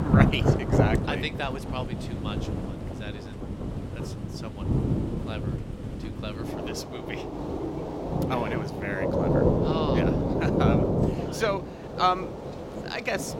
Right, exactly. I think that was probably too much of one because that isn't that's somewhat clever, too clever for this movie. Oh, and it was very clever. Oh. Yeah. um, I... so um I guess